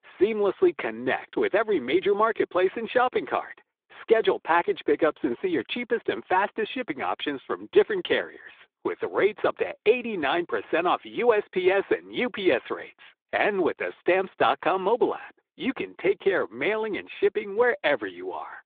seamlessly connect with every major marketplace and shopping cart. Schedule package pickups and see your cheapest and fastest shipping options from different carriers. With rates up to 89% off USPS and UPS rates. And with the Stamps.com mobile app, you can take care of mailing and shipping wherever you are.